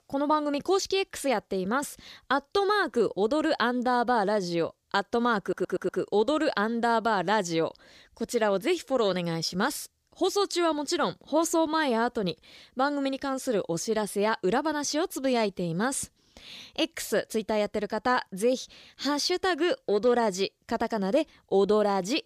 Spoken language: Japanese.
この番組公式 X やっていますアアットマーーーク踊るアンダーバーラジオアットマーク踊るアンダーバーラジオこちらをぜひフォローお願いします放送中はもちろん放送前や後に番組に関するお知らせや裏話をつぶやいています X ツイッターやってる方ぜひハッシュタグ踊らじカタカナで踊らじ